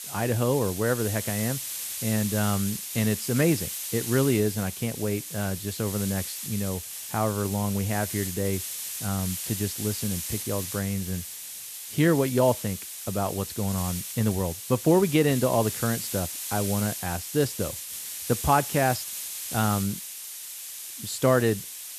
Idaho or wherever the heck I am. And, um, and it's amazing, it really is. And I can't wait uh, just over the next, you know, however long we have here today um, to just listen and pick y'all's brains and hear what y'all think. About what's going on in the world. Before we get into all the current stuff, I wanna ask this though. The podcast um, started